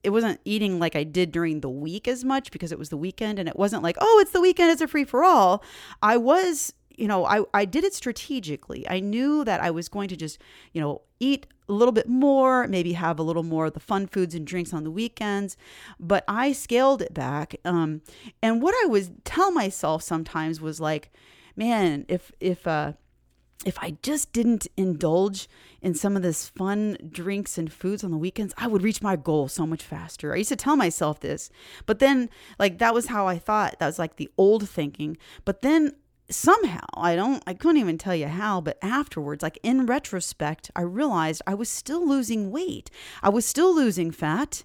it wasn't eating like I did during the week as much because it was the weekend and it wasn't like, oh, it's the weekend, it's a free for all. I was you know, I, I did it strategically, I knew that I was going to just, you know, eat a little bit more, maybe have a little more of the fun foods and drinks on the weekends. But I scaled it back. Um, and what I was tell myself sometimes was like, man, if, if, uh, if I just didn't indulge in some of this fun drinks and foods on the weekends, I would reach my goal so much faster. I used to tell myself this. But then, like, that was how I thought that was like the old thinking. But then, Somehow, I don't, I couldn't even tell you how, but afterwards, like in retrospect, I realized I was still losing weight. I was still losing fat,